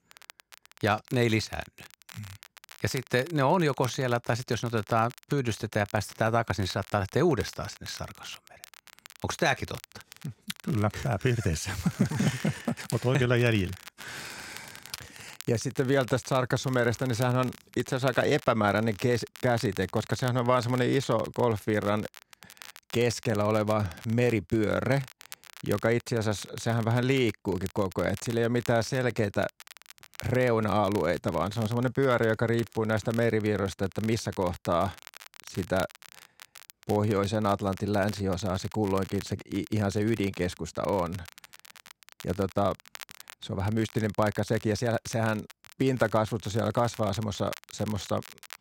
ja ne ei lisäänny. Mm. Ja sitten ne on joko siellä, tai sitten jos ne otetaan pyydystetään ja päästetään takaisin, niin saattaa lähteä uudestaan sinne Sarkassomereen. Onko tämäkin totta? Kyllä, pääpiirteissä. Mutta voi kyllä jäljellä. Ja sitten vielä tästä sarkkassumerestä, niin sehän on itse asiassa aika epämääräinen käsite, koska sehän on vaan semmonen iso golfvirran keskellä oleva meripyörre, joka itse asiassa sehän vähän liikkuukin koko ajan. Että sillä ei ole mitään selkeitä reuna-alueita, vaan se on semmonen pyörre, joka riippuu näistä merivirroista, että missä kohtaa sitä pohjoisen Atlantin länsiosaa se kulloinkin, se, ihan se ydinkeskusta on. Ja tota, se on vähän mystinen paikka sekin. Ja siellä, sehän pintakasvusta siellä kasvaa semmoista